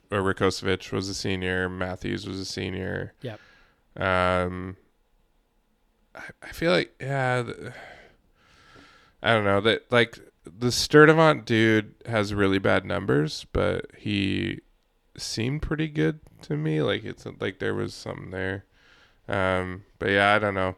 or Rikosovic was a senior matthews was a senior yep um i, I feel like yeah the, i don't know that like the Sturdivant dude has really bad numbers, but he seemed pretty good to me. Like it's like there was something there. Um, but yeah, I don't know.